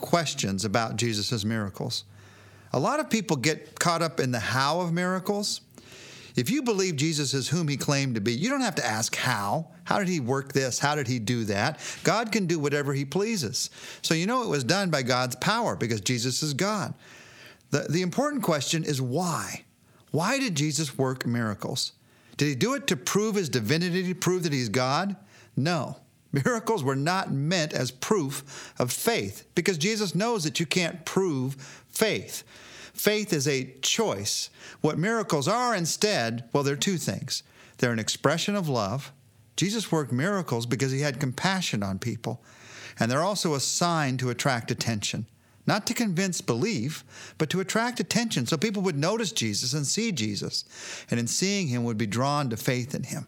questions about Jesus's miracles. A lot of people get caught up in the how of miracles. If you believe Jesus is whom He claimed to be, you don't have to ask how? How did He work this? How did He do that? God can do whatever He pleases. So you know it was done by God's power because Jesus is God. The, the important question is, why? Why did Jesus work miracles? Did he do it to prove his divinity, to prove that he's God? No. Miracles were not meant as proof of faith because Jesus knows that you can't prove faith. Faith is a choice. What miracles are instead, well, they're two things they're an expression of love. Jesus worked miracles because he had compassion on people, and they're also a sign to attract attention. Not to convince belief, but to attract attention so people would notice Jesus and see Jesus, and in seeing him, would be drawn to faith in him.